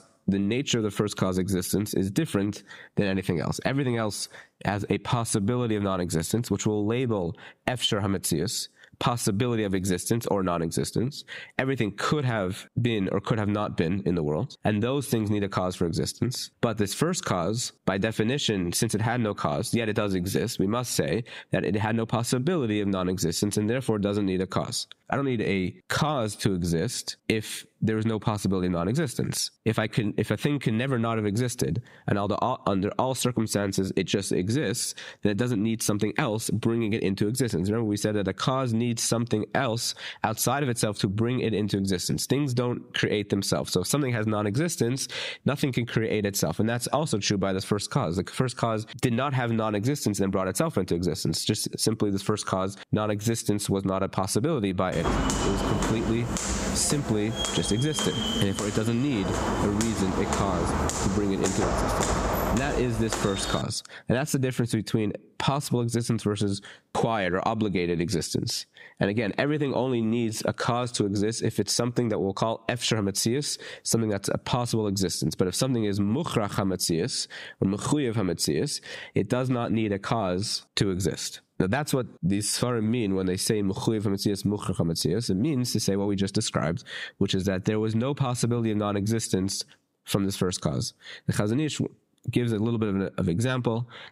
the nature of the first cause existence is different than anything else. Everything else has a possibility of non-existence, which we'll label F. Sharhametzius, possibility of existence or non-existence. Everything could have been or could have not been in the world. And those things need a cause for existence. But this first cause, by definition, since it had no cause, yet it does exist, we must say that it had no possibility of non-existence and therefore doesn't need a cause. I don't need a cause to exist. If there is no possibility of non existence. If I can, if a thing can never not have existed, and all the, all, under all circumstances it just exists, then it doesn't need something else bringing it into existence. Remember, we said that a cause needs something else outside of itself to bring it into existence. Things don't create themselves. So if something has non existence, nothing can create itself. And that's also true by this first cause. The first cause did not have non existence and brought itself into existence. Just simply the first cause, non existence was not a possibility by it. It was completely simply just existed. And therefore, it doesn't need a reason, a cause to bring it into existence. And that is this first cause. And that's the difference between possible existence versus quiet or obligated existence. And again, everything only needs a cause to exist if it's something that we'll call Efshir Hamatsius, something that's a possible existence. But if something is Mukhrach Hamadziyas, or Mukhuyev Hamadziyas, it does not need a cause to exist. Now, that's what these Svarim mean when they say from It means to say what we just described, which is that there was no possibility of non-existence from this first cause. The Chazanish gives a little bit of an of example,